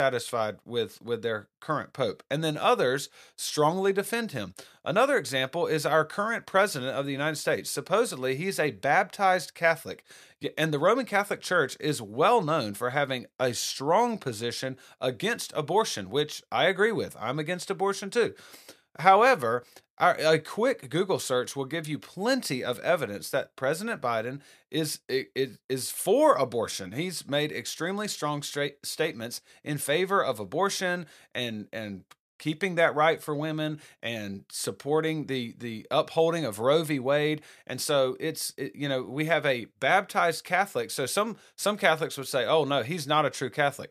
with, with their current pope. And then others strongly defend him. Another example is our current president of the United States. Supposedly, he's a baptized Catholic. And the Roman Catholic Church is well known for having a strong position against abortion, which I agree with. I'm against abortion too. However, our, a quick Google search will give you plenty of evidence that President Biden is is, is for abortion. He's made extremely strong straight statements in favor of abortion, and and keeping that right for women and supporting the the upholding of Roe v. Wade and so it's it, you know we have a baptized catholic so some some catholics would say oh no he's not a true catholic